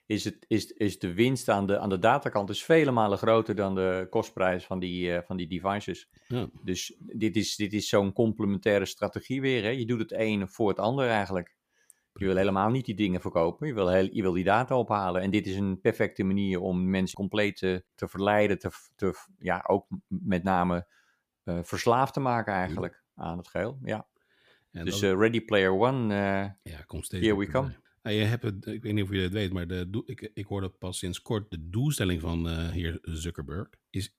Is, het, is, is de winst aan de, aan de datakant is vele malen groter dan de kostprijs van die, uh, van die devices? Ja. Dus dit is, dit is zo'n complementaire strategie weer. Hè? Je doet het een voor het ander eigenlijk. Perfect. Je wil helemaal niet die dingen verkopen. Je wil, heel, je wil die data ophalen. En dit is een perfecte manier om mensen compleet te, te verleiden. Te, te, ja, Ook met name uh, verslaafd te maken eigenlijk ja. aan het geheel. Ja. Dus uh, dat... Ready Player One: uh, ja, steeds Here we come. Mee. Je hebt het, ik weet niet of je het weet, maar de, ik, ik hoorde pas sinds kort de doelstelling van uh, heer Zuckerberg is